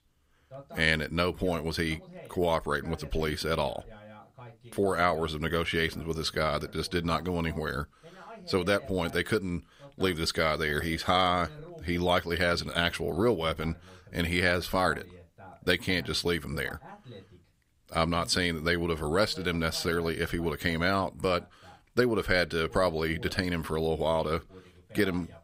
And at no point was he. Cooperating with the police at all. Four hours of negotiations with this guy that just did not go anywhere. So at that point, they couldn't leave this guy there. He's high. He likely has an actual real weapon and he has fired it. They can't just leave him there. I'm not saying that they would have arrested him necessarily if he would have came out, but they would have had to probably detain him for a little while to get him